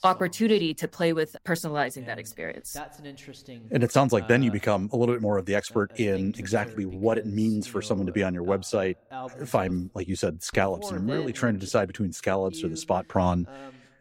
opportunity to play with personalizing that experience and it sounds like then you become a little bit more of the expert in exactly what it means for someone to be on your website if i'm like you said scallops and i'm really trying to decide between scallops or the spot prawn